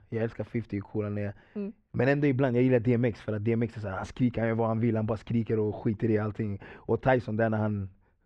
jag älskar 50 hur cool han är. Mm. Men ändå ibland, jag gillar DMX för att DMX är så skriker, han skriker vad han vill, han bara skriker och skiter i allting. Och Tyson där när han